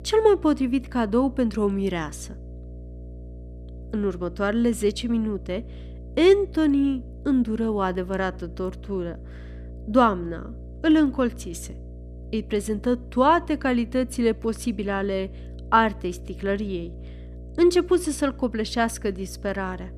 cel mai potrivit cadou pentru o mireasă. În următoarele zece minute, Anthony îndură o adevărată tortură. Doamna îl încolțise. Îi prezentă toate calitățile posibile ale artei sticlăriei. Început să-l copleșească disperarea.